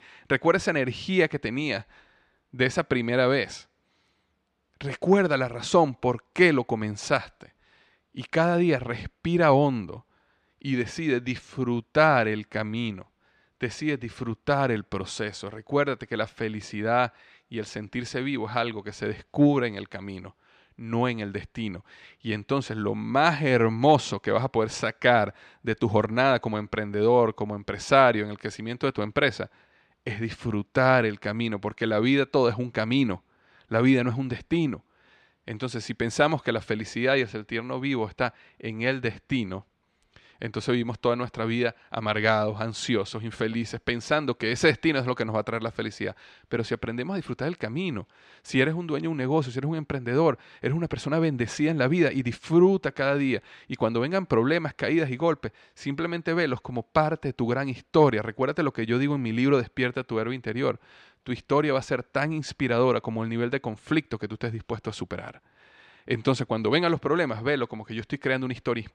Recuerda esa energía que tenías de esa primera vez. Recuerda la razón por qué lo comenzaste y cada día respira hondo y decide disfrutar el camino, decide disfrutar el proceso. Recuérdate que la felicidad y el sentirse vivo es algo que se descubre en el camino, no en el destino. Y entonces lo más hermoso que vas a poder sacar de tu jornada como emprendedor, como empresario, en el crecimiento de tu empresa, es disfrutar el camino. Porque la vida toda es un camino. La vida no es un destino. Entonces, si pensamos que la felicidad y el ser tierno vivo está en el destino, entonces vivimos toda nuestra vida amargados, ansiosos, infelices, pensando que ese destino es lo que nos va a traer la felicidad. Pero si aprendemos a disfrutar del camino, si eres un dueño de un negocio, si eres un emprendedor, eres una persona bendecida en la vida y disfruta cada día, y cuando vengan problemas, caídas y golpes, simplemente velos como parte de tu gran historia. Recuérdate lo que yo digo en mi libro, despierta a tu héroe interior. Tu historia va a ser tan inspiradora como el nivel de conflicto que tú estés dispuesto a superar. Entonces, cuando vengan los problemas, velo como que yo estoy creando una historia